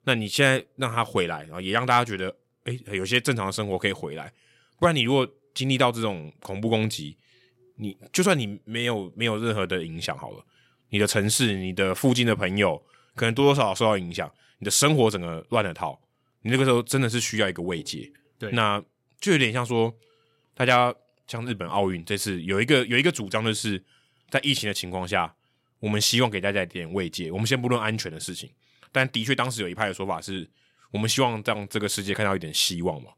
那你现在让他回来，也让大家觉得，哎、欸，有些正常的生活可以回来。不然你如果经历到这种恐怖攻击，你就算你没有没有任何的影响好了，你的城市、你的附近的朋友，可能多多少少受到影响。你的生活整个乱了套，你那个时候真的是需要一个慰藉，对，那就有点像说，大家像日本奥运这次有一个有一个主张，就是在疫情的情况下，我们希望给大家一点慰藉。我们先不论安全的事情，但的确当时有一派的说法是，我们希望让这个世界看到一点希望嘛，